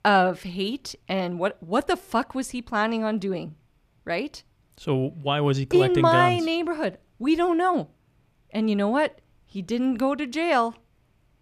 of hate. And what, what the fuck was he planning on doing, right? So why was he collecting guns in my guns? neighborhood? We don't know. And you know what? He didn't go to jail.